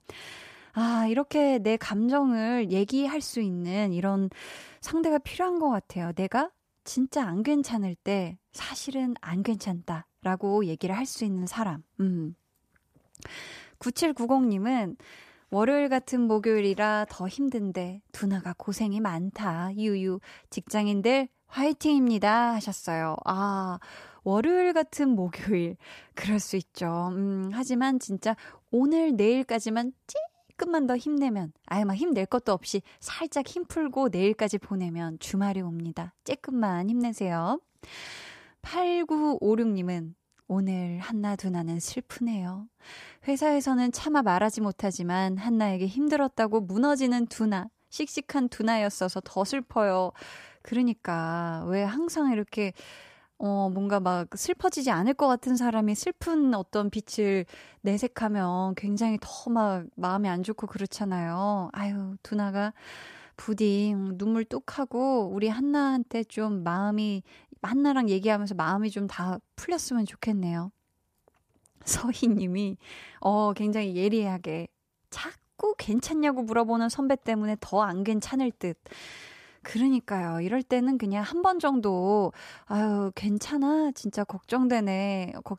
아, 이렇게 내 감정을 얘기할 수 있는 이런 상대가 필요한 것 같아요. 내가 진짜 안 괜찮을 때 사실은 안 괜찮다라고 얘기를 할수 있는 사람. 음. 9790님은 월요일 같은 목요일이라 더 힘든데 누나가 고생이 많다. 유유, 직장인들 화이팅입니다. 하셨어요. 아, 월요일 같은 목요일. 그럴 수 있죠. 음, 하지만 진짜 오늘 내일까지만 찌! 끝만 더 힘내면 아예 막힘낼 것도 없이 살짝 힘 풀고 내일까지 보내면 주말이 옵니다. 조금만 힘내세요. 8956 님은 오늘 한나 두나는 슬프네요. 회사에서는 참아 말하지 못하지만 한나에게 힘들었다고 무너지는 두나. 씩씩한 두나였어서 더 슬퍼요. 그러니까 왜 항상 이렇게 어 뭔가 막 슬퍼지지 않을 것 같은 사람이 슬픈 어떤 빛을 내색하면 굉장히 더막 마음이 안 좋고 그렇잖아요. 아유 두나가 부디 눈물 뚝하고 우리 한나한테 좀 마음이 한나랑 얘기하면서 마음이 좀다 풀렸으면 좋겠네요. 서희님이 어 굉장히 예리하게 자꾸 괜찮냐고 물어보는 선배 때문에 더안 괜찮을 듯. 그러니까요. 이럴 때는 그냥 한번 정도, 아유, 괜찮아. 진짜 걱정되네.